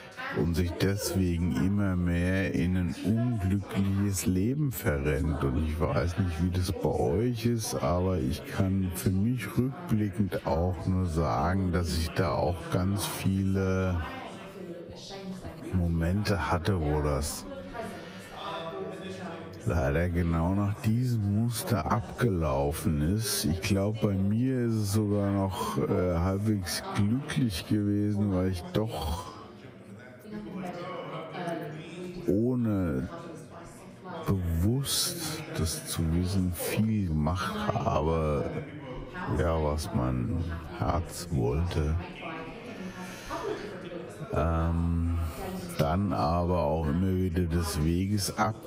Und sich deswegen immer mehr in ein unglückliches Leben verrennt. Und ich weiß nicht, wie das bei euch ist, aber ich kann für mich rückblickend auch nur sagen, dass ich da auch ganz viele Momente hatte, wo das leider genau nach diesem Muster abgelaufen ist. Ich glaube, bei mir ist es sogar noch äh, halbwegs glücklich gewesen, weil ich doch ohne bewusst das zu wissen viel gemacht habe, ja, was mein Herz wollte. Ähm dann aber auch immer wieder des Weges